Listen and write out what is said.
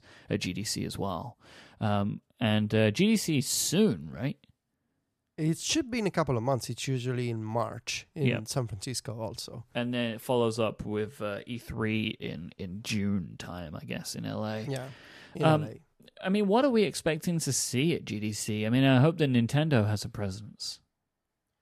at GDC as well. Um, and uh, GDC soon, right? It should be in a couple of months. It's usually in March in yep. San Francisco also. And then it follows up with uh, E3 in, in June time, I guess, in LA. Yeah. In um, LA. I mean, what are we expecting to see at GDC? I mean, I hope that Nintendo has a presence.